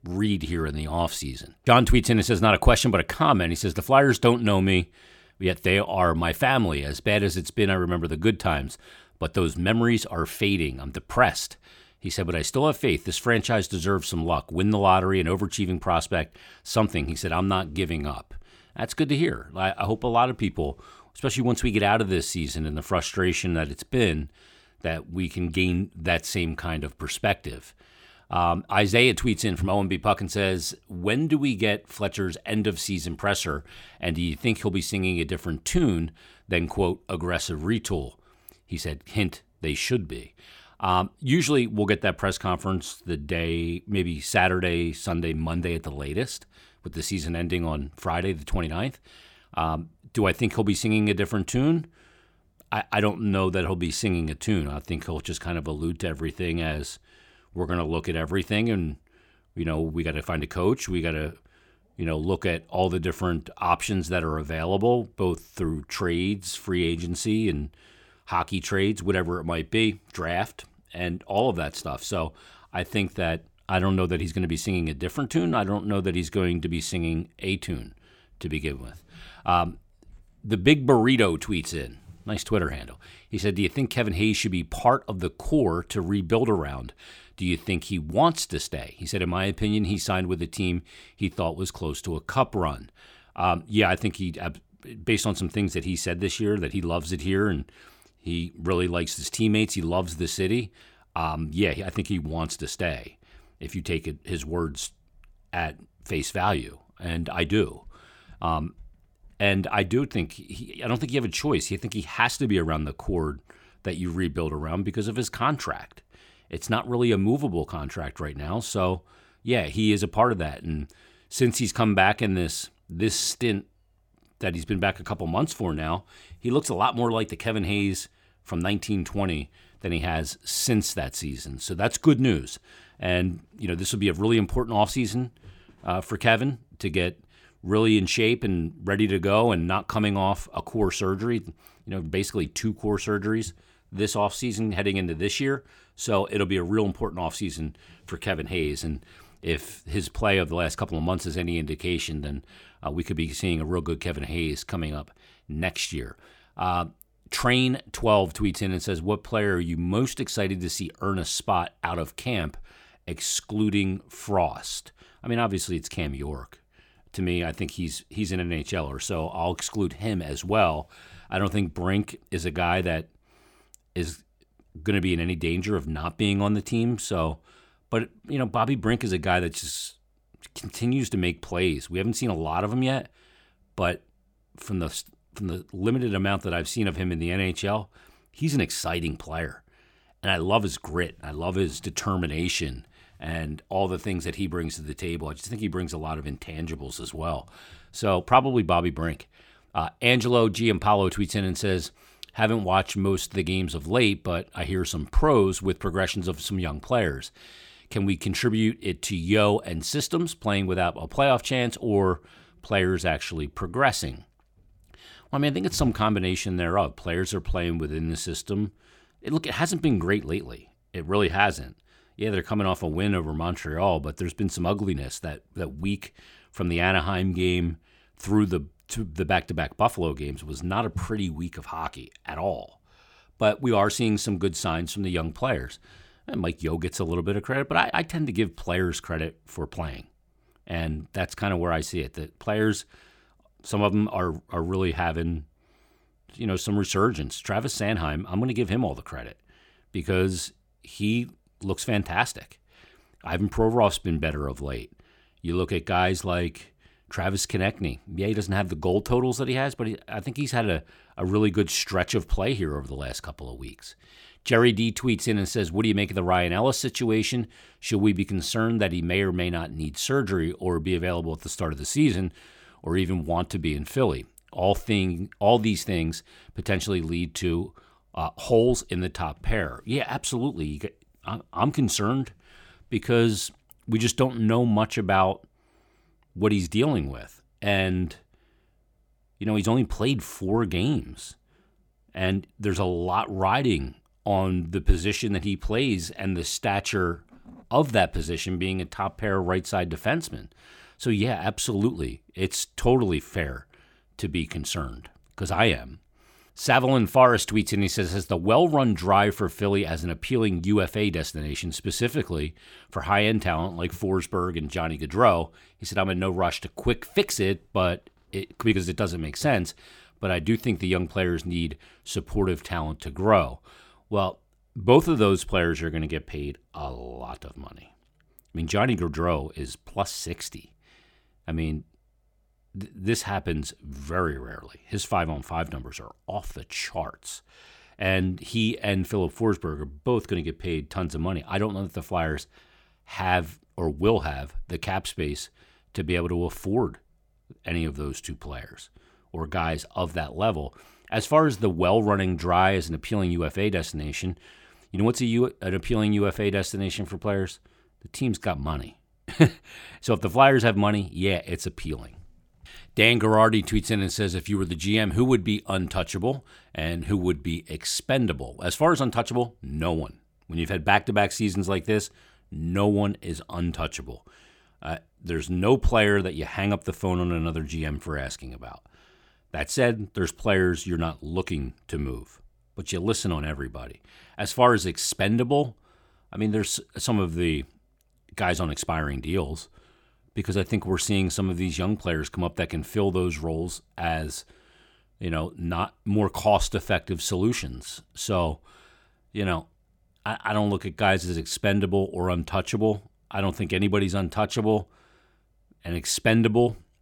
Read here in the off season. John tweets in and says, "Not a question, but a comment." He says, "The Flyers don't know me, yet they are my family." As bad as it's been, I remember the good times, but those memories are fading. I'm depressed. He said, "But I still have faith. This franchise deserves some luck. Win the lottery, an overachieving prospect, something." He said, "I'm not giving up." That's good to hear. I hope a lot of people, especially once we get out of this season and the frustration that it's been, that we can gain that same kind of perspective. Um, Isaiah tweets in from OMB Puck and says, "When do we get Fletcher's end-of-season presser? And do you think he'll be singing a different tune than quote aggressive retool?" He said, "Hint, they should be. Um, usually, we'll get that press conference the day, maybe Saturday, Sunday, Monday at the latest, with the season ending on Friday, the 29th. Um, do I think he'll be singing a different tune? I, I don't know that he'll be singing a tune. I think he'll just kind of allude to everything as." We're gonna look at everything, and you know we got to find a coach. We got to, you know, look at all the different options that are available, both through trades, free agency, and hockey trades, whatever it might be, draft, and all of that stuff. So I think that I don't know that he's going to be singing a different tune. I don't know that he's going to be singing a tune to begin with. Um, the big burrito tweets in nice Twitter handle. He said, "Do you think Kevin Hayes should be part of the core to rebuild around?" Do you think he wants to stay? He said, in my opinion, he signed with a team he thought was close to a cup run. Um, yeah, I think he, based on some things that he said this year, that he loves it here and he really likes his teammates, he loves the city. Um, yeah, I think he wants to stay, if you take his words at face value, and I do. Um, and I do think, he, I don't think you have a choice. I think he has to be around the core that you rebuild around because of his contract it's not really a movable contract right now so yeah he is a part of that and since he's come back in this this stint that he's been back a couple months for now he looks a lot more like the kevin hayes from 1920 than he has since that season so that's good news and you know this will be a really important offseason uh, for kevin to get really in shape and ready to go and not coming off a core surgery you know basically two core surgeries this offseason heading into this year. So it'll be a real important off offseason for Kevin Hayes. And if his play of the last couple of months is any indication, then uh, we could be seeing a real good Kevin Hayes coming up next year. Uh, Train12 tweets in and says, what player are you most excited to see earn a spot out of camp, excluding Frost? I mean, obviously it's Cam York. To me, I think he's in an NHL or so. I'll exclude him as well. I don't think Brink is a guy that is going to be in any danger of not being on the team? So, but you know, Bobby Brink is a guy that just continues to make plays. We haven't seen a lot of him yet, but from the from the limited amount that I've seen of him in the NHL, he's an exciting player, and I love his grit, I love his determination, and all the things that he brings to the table. I just think he brings a lot of intangibles as well. So probably Bobby Brink. Uh, Angelo G. Impalo tweets in and says haven't watched most of the games of late but i hear some pros with progressions of some young players can we contribute it to yo and systems playing without a playoff chance or players actually progressing well i mean i think it's some combination thereof players are playing within the system it, look it hasn't been great lately it really hasn't yeah they're coming off a win over montreal but there's been some ugliness that that week from the anaheim game through the to the back-to-back Buffalo games was not a pretty week of hockey at all, but we are seeing some good signs from the young players. And Mike Yo gets a little bit of credit, but I, I tend to give players credit for playing, and that's kind of where I see it. That players, some of them are are really having, you know, some resurgence. Travis Sanheim, I'm going to give him all the credit because he looks fantastic. Ivan Provorov's been better of late. You look at guys like. Travis Connectney. Yeah, he doesn't have the goal totals that he has, but he, I think he's had a, a really good stretch of play here over the last couple of weeks. Jerry D tweets in and says, What do you make of the Ryan Ellis situation? Should we be concerned that he may or may not need surgery or be available at the start of the season or even want to be in Philly? All thing, all these things potentially lead to uh, holes in the top pair. Yeah, absolutely. I'm concerned because we just don't know much about what he's dealing with and you know he's only played 4 games and there's a lot riding on the position that he plays and the stature of that position being a top pair right side defenseman so yeah absolutely it's totally fair to be concerned cuz I am Savelin Forrest tweets and he says has the well-run drive for Philly as an appealing UFA destination specifically for high-end talent like Forsberg and Johnny Gaudreau. He said I'm in no rush to quick fix it, but it because it doesn't make sense, but I do think the young players need supportive talent to grow. Well, both of those players are going to get paid a lot of money. I mean Johnny Gaudreau is plus 60. I mean this happens very rarely. his five-on-five numbers are off the charts. and he and philip forsberg are both going to get paid tons of money. i don't know that the flyers have or will have the cap space to be able to afford any of those two players or guys of that level as far as the well-running dry as an appealing ufa destination. you know, what's a U- an appealing ufa destination for players? the team's got money. so if the flyers have money, yeah, it's appealing. Dan Girardi tweets in and says, If you were the GM, who would be untouchable and who would be expendable? As far as untouchable, no one. When you've had back to back seasons like this, no one is untouchable. Uh, there's no player that you hang up the phone on another GM for asking about. That said, there's players you're not looking to move, but you listen on everybody. As far as expendable, I mean, there's some of the guys on expiring deals. Because I think we're seeing some of these young players come up that can fill those roles as, you know, not more cost-effective solutions. So, you know, I, I don't look at guys as expendable or untouchable. I don't think anybody's untouchable, and expendable.